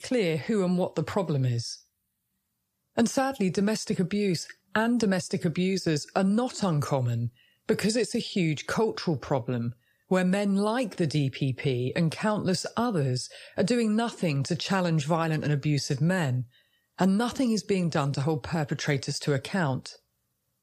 clear who and what the problem is. And sadly, domestic abuse and domestic abusers are not uncommon because it's a huge cultural problem. Where men like the DPP and countless others are doing nothing to challenge violent and abusive men. And nothing is being done to hold perpetrators to account.